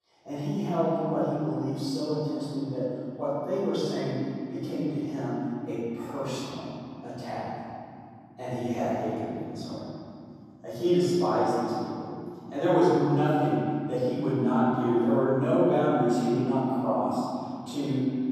and he held what he believed so intensely that what they were saying became to him a personal attack and he had hatred in his heart he despised these people and there was nothing that he would not do there were no boundaries he would not cross to